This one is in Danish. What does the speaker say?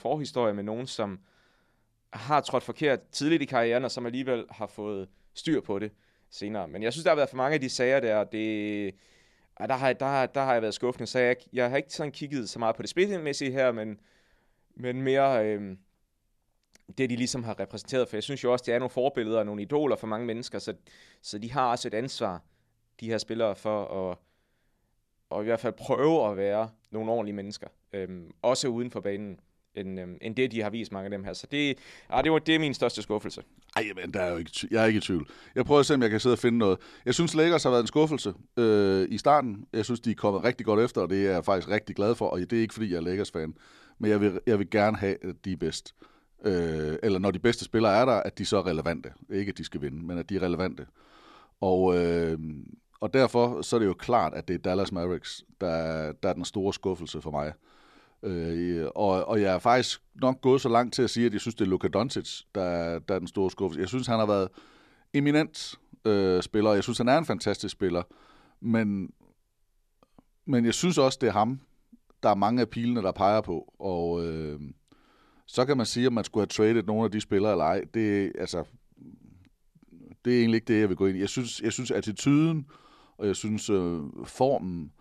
med nogen, som har trådt forkert tidligt i karrieren, og som alligevel har fået styr på det senere. Men jeg synes, der har været for mange af de sager der, og det, der, har, der, der, der, har jeg været skuffende. Så jeg, jeg har ikke sådan kigget så meget på det spilmæssige her, men, men mere... Øh, det, de ligesom har repræsenteret. For jeg synes jo også, det er nogle forbilleder og nogle idoler for mange mennesker, så, så de har også et ansvar, de her spillere, for at og i hvert fald prøve at være nogle ordentlige mennesker, øhm, også uden for banen, end, øhm, end, det, de har vist mange af dem her. Så det, ah, det, var, det, er min største skuffelse. Ej, men der er jo ikke, jeg er ikke i tvivl. Jeg prøver selv, at om jeg kan sidde og finde noget. Jeg synes, Lakers har været en skuffelse øh, i starten. Jeg synes, de er kommet rigtig godt efter, og det er jeg faktisk rigtig glad for, og det er ikke, fordi jeg er Lakers-fan. Men jeg vil, jeg vil gerne have, de bedste. Øh, eller når de bedste spillere er der, at de så er relevante. Ikke, at de skal vinde, men at de er relevante. Og, øh, og derfor så er det jo klart, at det er Dallas Mavericks, der, der er den store skuffelse for mig. Øh, og, og jeg er faktisk nok gået så langt til at sige, at jeg synes, det er Luka Doncic, der, der er den store skuffelse. Jeg synes, han har været eminent øh, spiller, og jeg synes, han er en fantastisk spiller. Men, men jeg synes også, det er ham, der er mange af pilene, der peger på, og... Øh, så kan man sige, at man skulle have traded nogle af de spillere, eller ej, det, altså, det er egentlig ikke det, jeg vil gå ind i. Jeg synes, at jeg synes, attituden, og jeg synes, formen,